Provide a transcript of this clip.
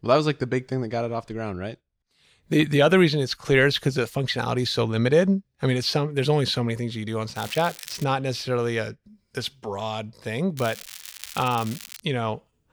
Well, that was like the big thing that got it off the ground, right? the The other reason it's clear is because the functionality is so limited. I mean, it's some. There's only so many things you do on Snapchat. It's not necessarily a this broad thing, but um, you know,